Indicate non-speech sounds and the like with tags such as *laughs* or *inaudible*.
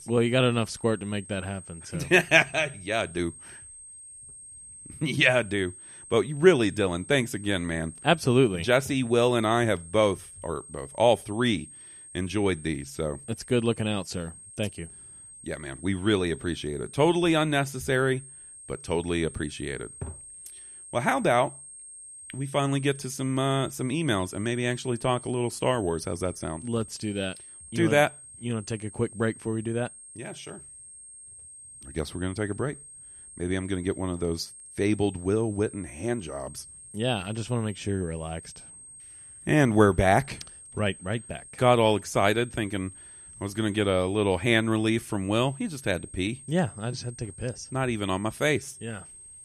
Well, you got enough squirt to make that happen, so... *laughs* yeah, I do. Yeah, I do. But really, Dylan, thanks again, man. Absolutely. Jesse, Will, and I have both, or both, all three enjoyed these, so... It's good looking out, sir. Thank you. Yeah, man. We really appreciate it. Totally unnecessary, but totally appreciated. Well, how about... We finally get to some uh, some emails and maybe actually talk a little Star Wars. How's that sound? Let's do that. You do know, that. You want know, to take a quick break before we do that? Yeah, sure. I guess we're gonna take a break. Maybe I'm gonna get one of those fabled Will Witten hand jobs. Yeah, I just want to make sure you're relaxed. And we're back. Right, right back. Got all excited thinking I was gonna get a little hand relief from Will. He just had to pee. Yeah, I just had to take a piss. Not even on my face. Yeah.